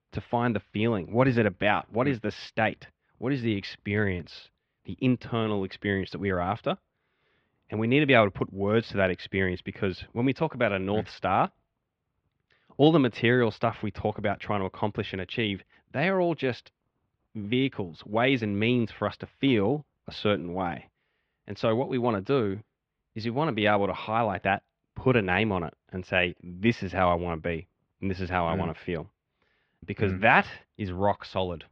to find the feeling. What is it about? What is the state? What is the experience, the internal experience that we are after? And we need to be able to put words to that experience because when we talk about a North star. All the material stuff we talk about trying to accomplish and achieve, they are all just vehicles, ways, and means for us to feel a certain way. And so, what we want to do is we want to be able to highlight that, put a name on it, and say, This is how I want to be. And this is how yeah. I want to feel. Because yeah. that is rock solid.